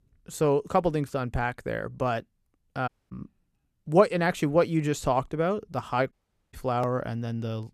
so a couple of things to unpack there but um what and actually what you just talked about the high flour and then the